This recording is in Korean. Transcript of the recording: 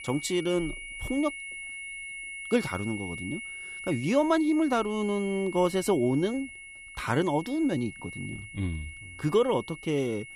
정치는 폭력 을 다루는 거거든요. 그러니까 위험한 힘을 다루는 것에서 오는 다른 어두운 면이 있거든요. 음. 그거를 어떻게